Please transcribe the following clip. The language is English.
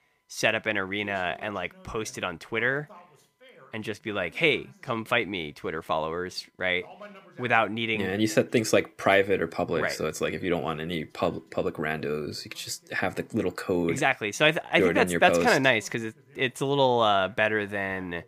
set up an arena and like post it on Twitter and just be like hey come fight me twitter followers right without needing yeah, and you said things like private or public right. so it's like if you don't want any pub- public rando's you could just have the little code exactly so i, th- I think that's, that's kind of nice because it, it's a little uh, better than,